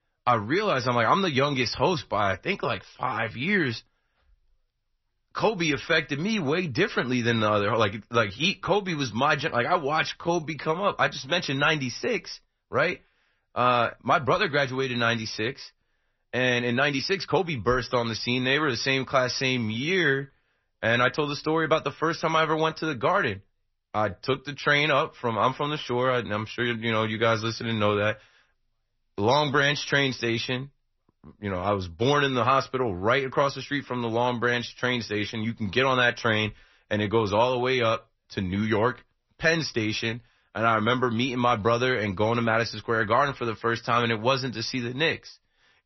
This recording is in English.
I realized I'm like I'm the youngest host by I think like 5 years kobe affected me way differently than the other like like he kobe was my gen like i watched kobe come up i just mentioned 96 right uh, my brother graduated in 96 and in 96 kobe burst on the scene they were the same class same year and i told the story about the first time i ever went to the garden i took the train up from i'm from the shore I, i'm sure you know you guys listening know that long branch train station you know, I was born in the hospital right across the street from the Long Branch train station. You can get on that train and it goes all the way up to New York, Penn Station. And I remember meeting my brother and going to Madison Square Garden for the first time. And it wasn't to see the Knicks,